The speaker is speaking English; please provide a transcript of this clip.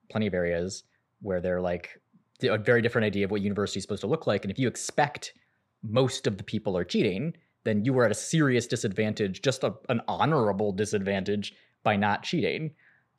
plenty of areas where they're like, a very different idea of what university is supposed to look like. And if you expect most of the people are cheating, then you are at a serious disadvantage, just a, an honorable disadvantage by not cheating